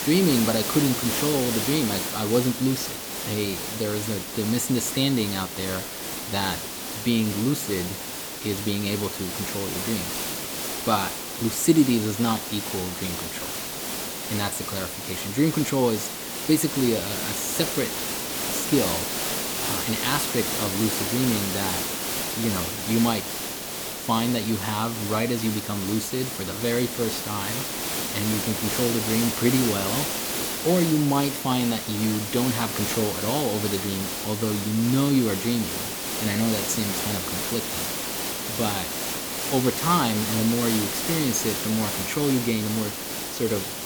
dreaming, but I couldn't control the dream. like I wasn't lucid. They there is the the misunderstanding out there that being lucid is being able to control your dream but lucidity does not equal dream control and that's the clarification dream control is basically a, a separate skill uh, an aspect of lucid dreaming that you know you might find that you have right as you become lucid for the very first time and you can control the dream pretty well or you might find that you don't have control at all over the dream although you know you are dreaming and I know that seems kind of conflicting, but over time, and the more you experience it, the more control you gain. The more sort of